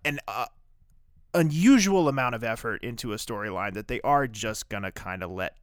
an uh, unusual amount of effort into a storyline that they are just gonna kind of let